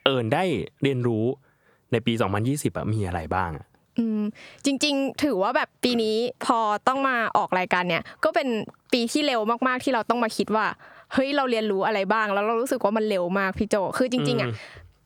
เอินได้เรียนรู้ในปี2020มีอะไรบ้างอจริงๆถือว่าแบบปีนี้พอต้องมาออกรายการเนี่ยก็เป็นปีที่เร็วมากๆที่เราต้องมาคิดว่าเฮ้ยเราเรียนรู้อะไรบ้างแล้วเรารู้สึกว่ามันเร็วมากพี่โจคือจริงๆอ่ะ